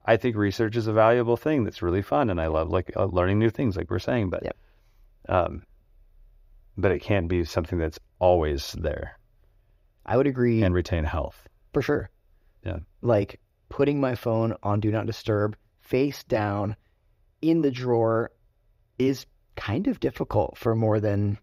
I think research is a valuable thing. That's really fun. And I love like uh, learning new things like we're saying, but. Yeah. Um, but it can't be something that's always there. I would agree. And retain health. For sure. Yeah. Like putting my phone on Do Not Disturb face down in the drawer is kind of difficult for more than